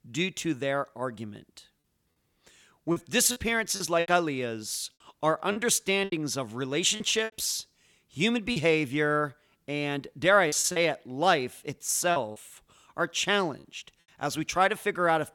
due to their argument. With disappearances like Aaliyah's, our understandings of relationships, human behavior, and, dare I say it, life itself are challenged as we try to figure out if